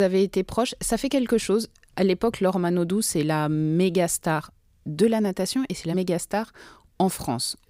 avez été proche. Ça fait quelque chose à l'époque, Laure Manodou, c'est la méga star de la natation et c'est la méga star en France,